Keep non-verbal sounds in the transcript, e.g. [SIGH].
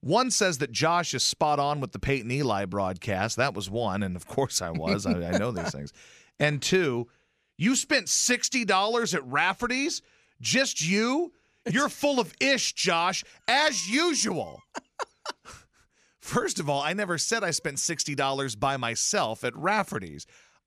One says that Josh is spot on with the Peyton Eli broadcast. That was one. And of course I was. [LAUGHS] I, I know these things. And two, you spent $60 at Rafferty's, just you. You're full of ish, Josh, as usual. First of all, I never said I spent sixty dollars by myself at Rafferty's.